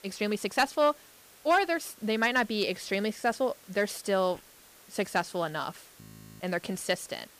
extremely successful or they're, they might not be extremely successful. They're still successful enough mm-hmm. and they're consistent